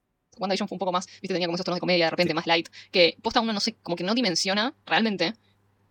WandaVision fue un poco más. Viste, tenía como esos tonos de comedia, de repente, sí. más light. Que posta uno no sé, como que no dimensiona realmente